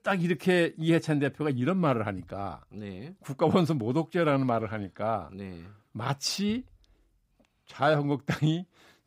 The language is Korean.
딱 이렇게 이해찬 대표가 이런 말을 하니까 네. 국가원선 모독죄라는 말을 하니까 네. 마치 자유한국당이